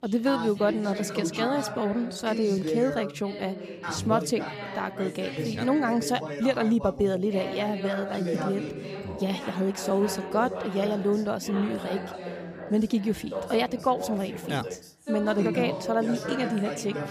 Og det ved vi jo godt, når der sker skader i sporten, så er det jo en kædereaktion af mm-hmm. små ting, der er gået galt. Fordi ja. nogle gange så bliver der lige barberet lidt af, ja, jeg har ikke ideelt? Mm. Ja, jeg havde ikke sovet så godt. Og ja, jeg lånte også en ny rig. Men det gik jo fint. Og ja, det går som regel fint. Ja. Men når det går galt, så er der lige en af de her ting.